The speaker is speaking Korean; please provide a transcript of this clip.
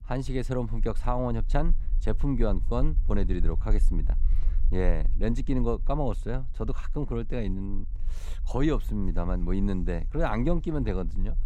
한식의 새로운 품격 사원 협찬 제품 교환권 보내드리도록 하겠습니다. 예, 렌즈 끼는 거 까먹었어요. 저도 가끔 그럴 때가 있는, 거의 없습니다만 뭐 있는데. 그래 안경 끼면 되거든요.